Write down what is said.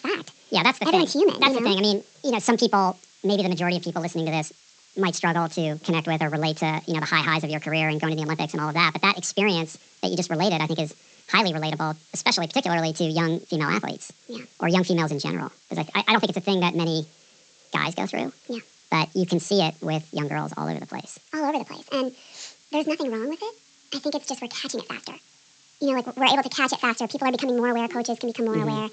fact yeah that's the everyone's thing everyone's human that's you know? the thing i mean you know some people maybe the majority of people listening to this might struggle to connect with or relate to you know the high highs of your career and going to the Olympics and all of that, but that experience that you just related, I think is highly relatable, especially particularly to young female athletes, yeah or young females in general because I, th- I I don't think it's a thing that many guys go through, yeah, but you can see it with young girls all over the place all over the place and there's nothing wrong with it. I think it's just we're catching it faster. You know, like we're able to catch it faster. People are becoming more aware, coaches can become more mm-hmm. aware,